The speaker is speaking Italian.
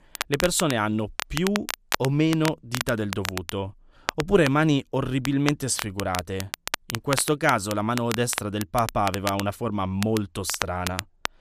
le persone hanno più o meno dita del dovuto, oppure mani orribilmente sfigurate. In questo caso la mano destra del Papa aveva una forma molto strana.